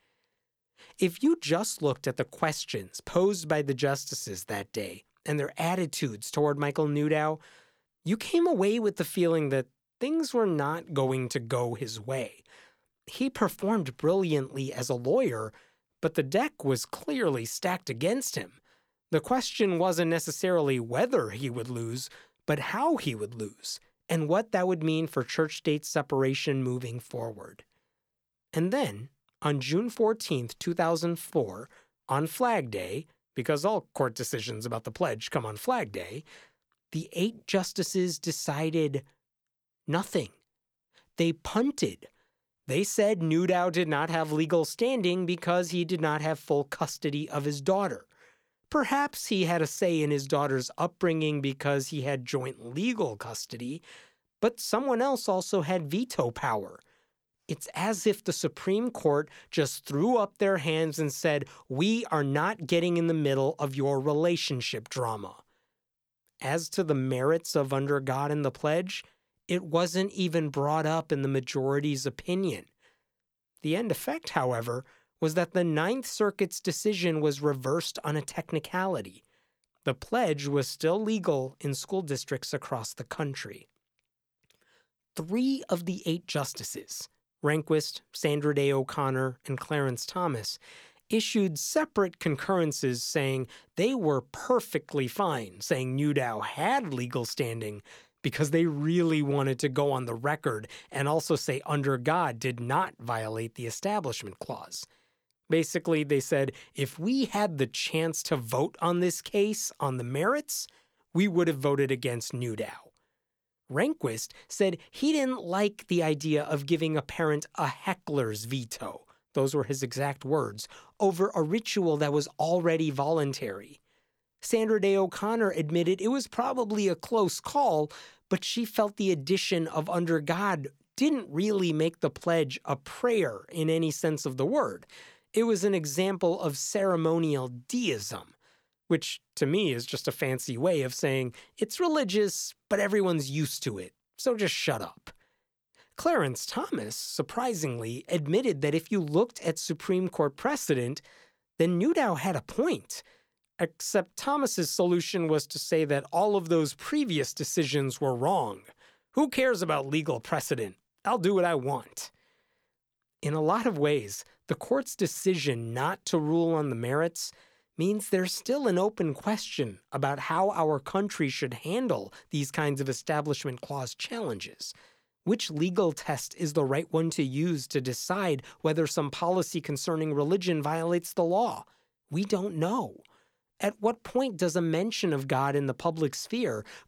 If you just looked at the questions posed by the justices that day and their attitudes toward Michael Newdow, you came away with the feeling that things were not going to go his way. He performed brilliantly as a lawyer, but the deck was clearly stacked against him. The question wasn't necessarily whether he would lose, but how he would lose, and what that would mean for church-state separation moving forward. And then, on June 14th, 2004, on Flag Day, because all court decisions about the pledge come on Flag Day, the eight justices decided nothing. They punted. They said Newdow did not have legal standing because he did not have full custody of his daughter. Perhaps he had a say in his daughter's upbringing because he had joint legal custody, but someone else also had veto power. It's as if the Supreme Court just threw up their hands and said, We are not getting in the middle of your relationship drama. As to the merits of under God in the pledge, it wasn't even brought up in the majority's opinion. The end effect, however, was that the Ninth Circuit's decision was reversed on a technicality. The pledge was still legal in school districts across the country. Three of the eight justices, Rehnquist, Sandra Day O'Connor, and Clarence Thomas issued separate concurrences saying they were perfectly fine saying NewDow had legal standing because they really wanted to go on the record and also say under God did not violate the Establishment Clause. Basically, they said if we had the chance to vote on this case on the merits, we would have voted against NewDow. Rehnquist said he didn't like the idea of giving a parent a heckler's veto, those were his exact words, over a ritual that was already voluntary. Sandra Day O'Connor admitted it was probably a close call, but she felt the addition of under God didn't really make the pledge a prayer in any sense of the word. It was an example of ceremonial deism which to me is just a fancy way of saying it's religious but everyone's used to it so just shut up Clarence Thomas surprisingly admitted that if you looked at supreme court precedent then Newdow had a point except Thomas's solution was to say that all of those previous decisions were wrong who cares about legal precedent i'll do what i want in a lot of ways the court's decision not to rule on the merits Means there's still an open question about how our country should handle these kinds of Establishment Clause challenges. Which legal test is the right one to use to decide whether some policy concerning religion violates the law? We don't know. At what point does a mention of God in the public sphere